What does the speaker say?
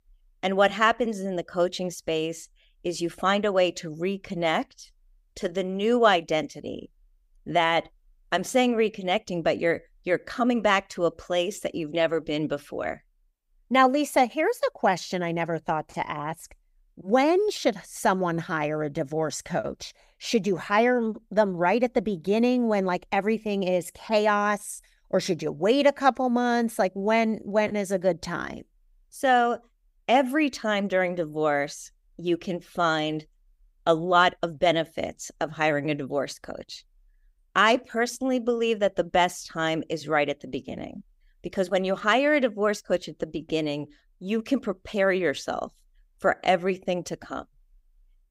and what happens in the coaching space is you find a way to reconnect to the new identity that i'm saying reconnecting but you're you're coming back to a place that you've never been before now lisa here's a question i never thought to ask when should someone hire a divorce coach should you hire them right at the beginning when like everything is chaos or should you wait a couple months like when when is a good time so every time during divorce you can find a lot of benefits of hiring a divorce coach i personally believe that the best time is right at the beginning because when you hire a divorce coach at the beginning you can prepare yourself for everything to come